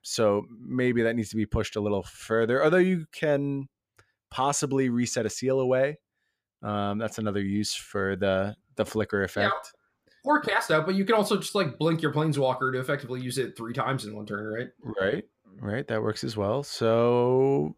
So maybe that needs to be pushed a little further. Although you can possibly reset a seal away. Um that's another use for the the flicker effect. Or cast out, but you can also just like blink your planeswalker to effectively use it three times in one turn, right? Right, right. That works as well. So